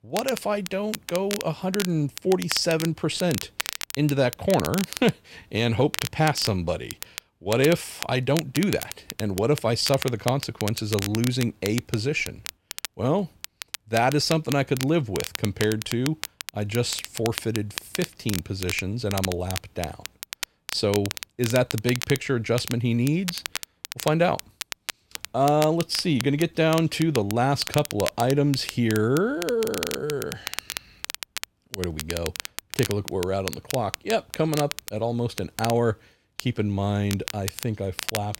what if I don't go 147% into that corner and hope to pass somebody? What if I don't do that? And what if I suffer the consequences of losing a position? Well, that is something I could live with compared to I just forfeited 15 positions and I'm a lap down. So is that the big picture adjustment he needs? We'll find out. Uh, let's see. Gonna get down to the last couple of items here. Where do we go? Take a look at where we're at on the clock. Yep, coming up at almost an hour. Keep in mind, I think I